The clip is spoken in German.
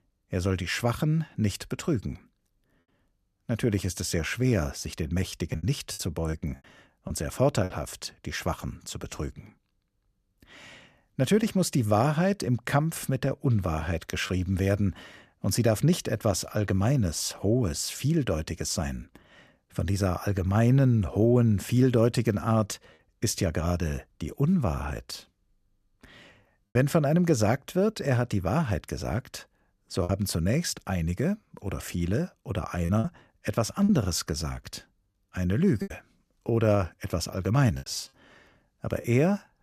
er soll die Schwachen nicht betrügen. Natürlich ist es sehr schwer, sich den Mächtigen nicht zu beugen, und sehr vorteilhaft, die Schwachen zu betrügen. Natürlich muss die Wahrheit im Kampf mit der Unwahrheit geschrieben werden, und sie darf nicht etwas Allgemeines, Hohes, Vieldeutiges sein. Von dieser allgemeinen, hohen, vieldeutigen Art ist ja gerade die Unwahrheit. Wenn von einem gesagt wird, er hat die Wahrheit gesagt, so haben zunächst einige oder viele oder einer etwas anderes gesagt. Eine Lüge oder etwas Allgemeines. Aber er